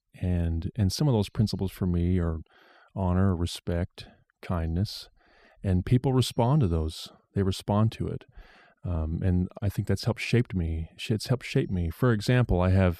and and some of those principles for me are honor respect kindness and people respond to those they respond to it um, and I think that's helped shaped me it's helped shape me for example i have